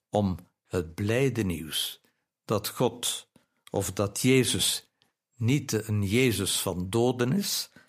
om het blijde nieuws dat God of dat Jezus niet een Jezus van doden is,